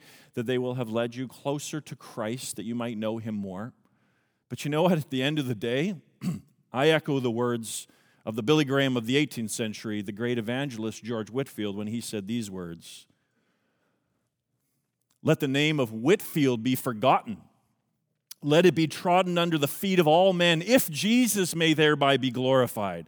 that they will have led you closer to Christ, that you might know Him more. But you know what at the end of the day I echo the words of the Billy Graham of the 18th century the great evangelist George Whitfield when he said these words Let the name of Whitfield be forgotten let it be trodden under the feet of all men if Jesus may thereby be glorified